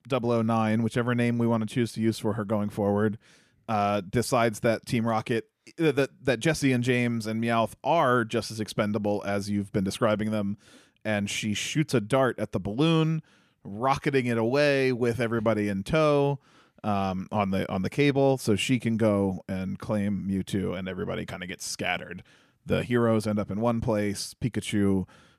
009, whichever name we want to choose to use for her going forward, uh, decides that Team Rocket that, that Jesse and James and Meowth are just as expendable as you've been describing them. And she shoots a dart at the balloon, rocketing it away with everybody in tow um, on the on the cable. so she can go and claim Mewtwo and everybody kind of gets scattered. The heroes end up in one place. Pikachu